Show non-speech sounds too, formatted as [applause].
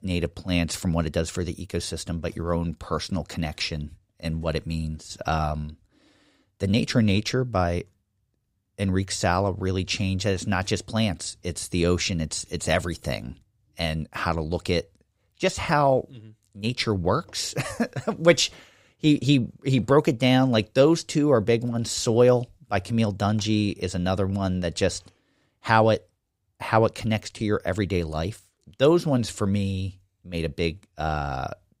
native plants from what it does for the ecosystem, but your own personal connection. And what it means, um, the nature nature by Enrique Sala really changed. That it's not just plants; it's the ocean. It's it's everything, and how to look at just how mm-hmm. nature works. [laughs] which he he he broke it down. Like those two are big ones. Soil by Camille Dungy is another one that just how it how it connects to your everyday life. Those ones for me made a big uh